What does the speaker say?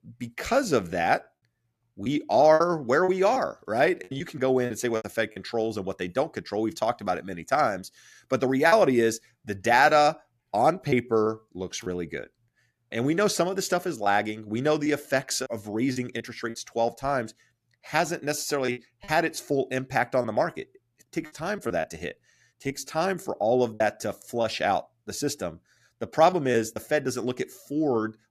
because of that we are where we are right you can go in and say what the fed controls and what they don't control we've talked about it many times but the reality is the data on paper looks really good and we know some of the stuff is lagging we know the effects of raising interest rates 12 times hasn't necessarily had its full impact on the market it takes time for that to hit it takes time for all of that to flush out the system the problem is the fed doesn't look at forward